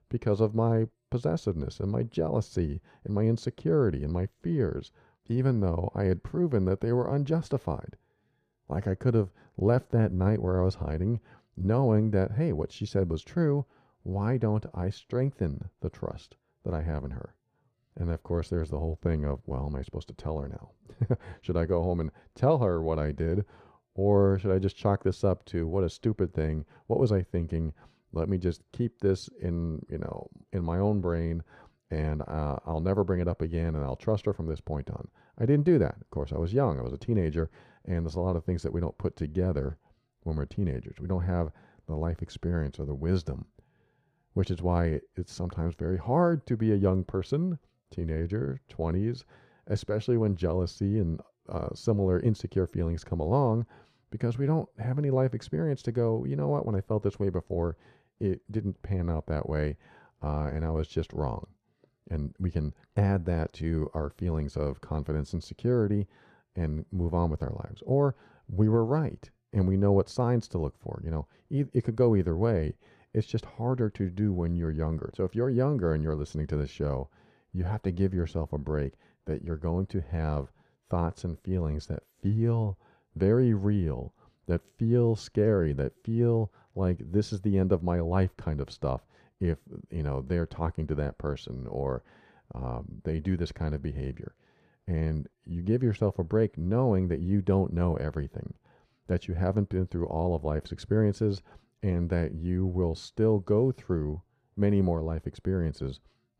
because of my possessiveness and my jealousy and my insecurity and my fears, even though I had proven that they were unjustified. Like I could have left that night where I was hiding, knowing that, hey, what she said was true. Why don't I strengthen the trust that I have in her? And of course there's the whole thing of well am I supposed to tell her now? should I go home and tell her what I did or should I just chalk this up to what a stupid thing what was I thinking? Let me just keep this in, you know, in my own brain and uh, I'll never bring it up again and I'll trust her from this point on. I didn't do that. Of course I was young. I was a teenager and there's a lot of things that we don't put together when we're teenagers. We don't have the life experience or the wisdom which is why it's sometimes very hard to be a young person teenager 20s especially when jealousy and uh, similar insecure feelings come along because we don't have any life experience to go you know what when i felt this way before it didn't pan out that way uh, and i was just wrong and we can add that to our feelings of confidence and security and move on with our lives or we were right and we know what signs to look for you know it could go either way it's just harder to do when you're younger so if you're younger and you're listening to this show you have to give yourself a break that you're going to have thoughts and feelings that feel very real, that feel scary, that feel like this is the end of my life kind of stuff. If you know they're talking to that person or um, they do this kind of behavior. And you give yourself a break knowing that you don't know everything, that you haven't been through all of life's experiences, and that you will still go through many more life experiences